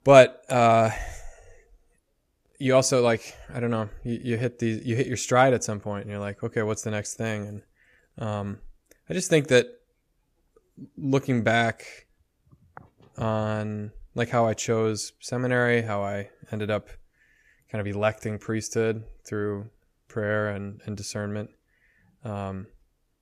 But uh you also like, I don't know, you, you hit these you hit your stride at some point and you're like, okay, what's the next thing? And um I just think that looking back on like how I chose seminary, how I ended up, kind of electing priesthood through prayer and and discernment, um,